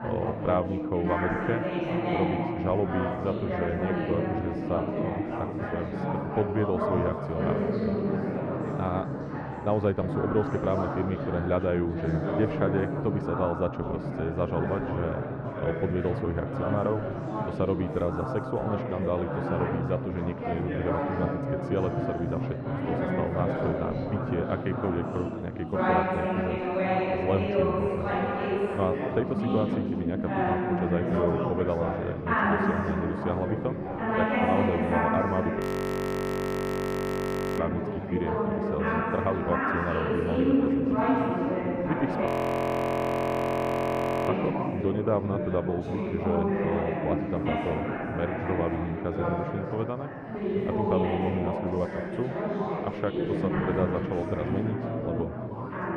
právnikov v Amerike robiť žaloby za to, že niekto akože sa, ako to poviem, ako podviedol svojich akcionárov. Hej. A naozaj tam sú obrovské právne firmy, ktoré hľadajú, že kde všade, kto by sa dal za čo proste zažalovať, že podviedol svojich akcionárov. To sa robí teraz za sexuálne škandály, to sa robí za to, že niekto nedodržiava klimatické ciele, to sa robí za všetko. Z toho sa stal nástroj na bytie akejkoľvek kor- nejakej korporátnej akože zlého činu možného. No a v tejto situácii, keby nejaká firma počas IPO povedala, že niečo dosiahne a nedosiahla by to, tak to naozaj by mala armádu právnických firiem, ktoré by sa len trhali o akcionárov, aby ich mohli reprezentovať. Pri tých spakoch donedávna teda bol zvyk, že o, platí tam táto mergerová výnimka zjednodušene povedané a tým pádom oni mohli nasľubovať, čo chcú. Avšak to sa teda začalo teraz meniť, lebo